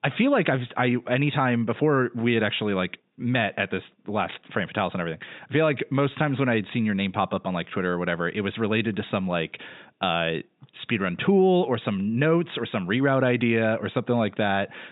I feel like I've I, anytime before we had actually like met at this last frame fatalities and everything. I feel like most times when I had seen your name pop up on like Twitter or whatever, it was related to some like uh, speedrun tool or some notes or some reroute idea or something like that.